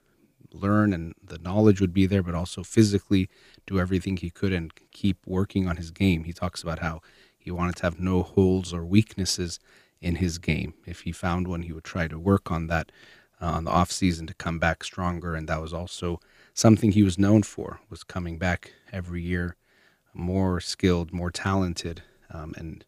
learn and the knowledge would be there, but also physically do everything he could and keep working on his game. he talks about how, he wanted to have no holes or weaknesses in his game. If he found one, he would try to work on that uh, on the offseason to come back stronger. And that was also something he was known for, was coming back every year more skilled, more talented, um, and